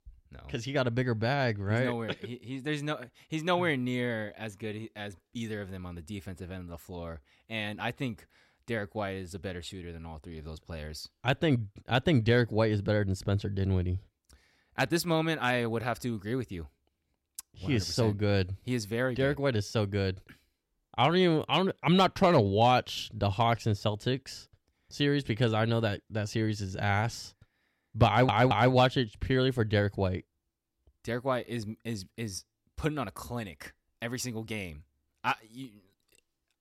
because no. he got a bigger bag, right? He's nowhere, he, he's, there's no, he's nowhere near as good as either of them on the defensive end of the floor. And I think Derek White is a better shooter than all three of those players. I think I think Derek White is better than Spencer Dinwiddie. At this moment, I would have to agree with you. 100%. He is so good. He is very Derek good. Derek White is so good. I don't even. I don't, I'm not trying to watch the Hawks and Celtics series because I know that that series is ass. But I watch it purely for Derek White. Derek White is, is is putting on a clinic every single game. I, you,